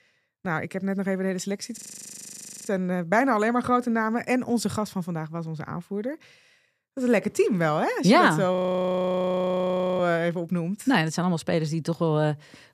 Nou, ik heb net nog even de hele selectie. Het zijn uh, bijna alleen maar grote namen. En onze gast van vandaag was onze aanvoerder. Dat is een lekker team wel, hè? Ja. Als je ja. dat zo uh, even opnoemt. Nou ja, dat zijn allemaal spelers die toch wel uh,